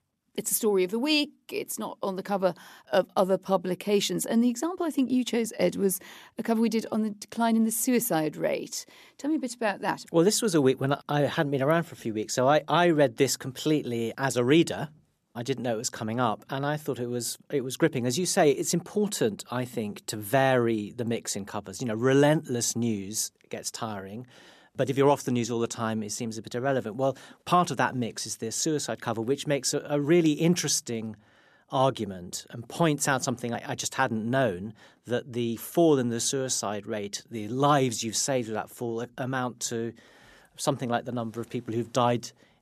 It's a story of the week, it's not on the cover of other publications. And the example I think you chose, Ed, was a cover we did on the decline in the suicide rate. Tell me a bit about that. Well, this was a week when I hadn't been around for a few weeks. So I, I read this completely as a reader. I didn't know it was coming up, and I thought it was it was gripping. As you say, it's important, I think, to vary the mix in covers. You know, relentless news gets tiring. But if you're off the news all the time, it seems a bit irrelevant. Well, part of that mix is this suicide cover, which makes a, a really interesting argument and points out something I, I just hadn't known that the fall in the suicide rate, the lives you've saved with that fall, amount to something like the number of people who've died